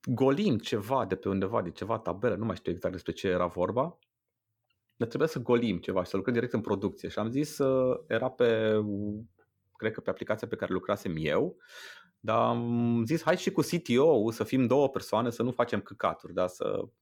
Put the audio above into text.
golim ceva de pe undeva, de ceva tabelă, nu mai știu exact despre ce era vorba, dar trebuia să golim ceva și să lucrăm direct în producție. Și am zis era pe, cred că pe aplicația pe care lucrasem eu, dar am zis hai și cu cto să fim două persoane, să nu facem căcaturi, da? să,